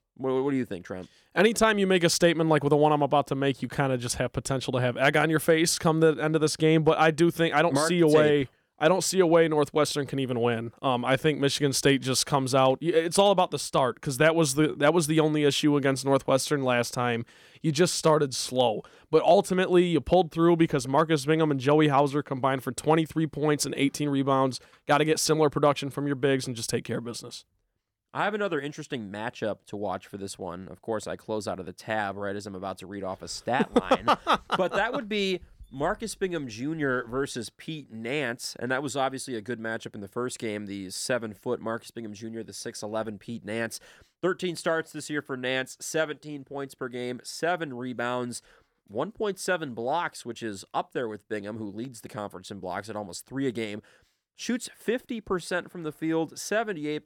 What, what do you think, Trent? Anytime you make a statement like with the one I'm about to make, you kind of just have potential to have egg on your face come the end of this game. But I do think I don't Marcus see a City. way I don't see a way Northwestern can even win. Um, I think Michigan State just comes out. It's all about the start, because that was the that was the only issue against Northwestern last time. You just started slow. But ultimately you pulled through because Marcus Bingham and Joey Hauser combined for twenty three points and eighteen rebounds. Gotta get similar production from your bigs and just take care of business. I have another interesting matchup to watch for this one. Of course, I close out of the tab right as I'm about to read off a stat line. but that would be Marcus Bingham Jr. versus Pete Nance. And that was obviously a good matchup in the first game the seven foot Marcus Bingham Jr., the 6'11 Pete Nance. 13 starts this year for Nance, 17 points per game, seven rebounds, 1.7 blocks, which is up there with Bingham, who leads the conference in blocks at almost three a game. Shoots 50% from the field,